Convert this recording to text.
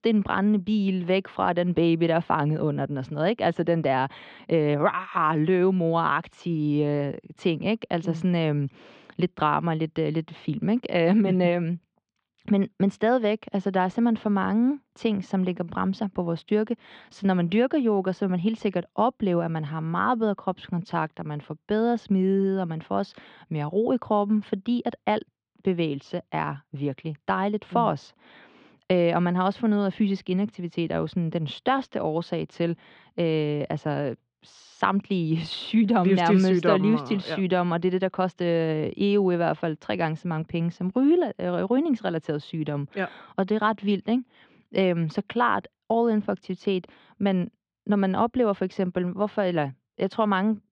en brændende bil væk fra den baby, der er fanget under den og sådan noget. Ikke? Altså den der øh, løvemor-agtige øh, ting. Ikke? Altså sådan øh, lidt drama, lidt, øh, lidt film. Ikke? men øh, men, men stadigvæk, altså der er simpelthen for mange ting, som ligger bremser på vores styrke. Så når man dyrker yoga, så vil man helt sikkert opleve, at man har meget bedre kropskontakt, og man får bedre smidighed, og man får også mere ro i kroppen, fordi at al bevægelse er virkelig dejligt for mm. os. Æ, og man har også fundet ud af, at fysisk inaktivitet er jo sådan den største årsag til... Øh, altså samtlige sygdomme, livsstilssygdomme, og, og, ja. og det er det, der koster EU i hvert fald tre gange så mange penge som ry- la- rygningsrelateret sygdomme. Ja. Og det er ret vildt, ikke? Så klart, all in for aktivitet, men når man oplever for eksempel, hvorfor, eller jeg tror mange